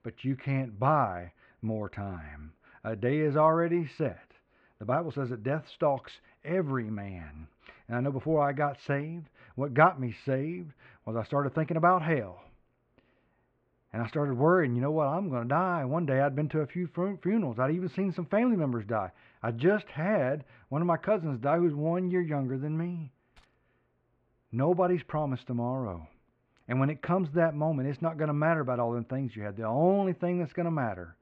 but you can't buy more time. A day is already set. The Bible says that death stalks every man. And I know before I got saved, what got me saved was I started thinking about hell. And I started worrying, you know what, I'm going to die. One day I'd been to a few fun- funerals. I'd even seen some family members die. I just had one of my cousins die who's one year younger than me. Nobody's promised tomorrow. And when it comes to that moment, it's not going to matter about all the things you had. The only thing that's going to matter